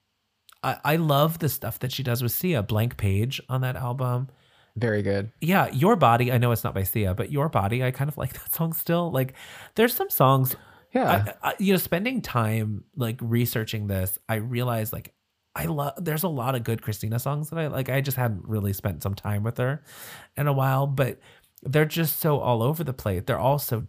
i i love the stuff that she does with sia blank page on that album very good yeah your body i know it's not by sia but your body i kind of like that song still like there's some songs yeah, I, I, you know, spending time like researching this, I realized like I love. There's a lot of good Christina songs that I like. I just hadn't really spent some time with her in a while, but they're just so all over the place. They're all so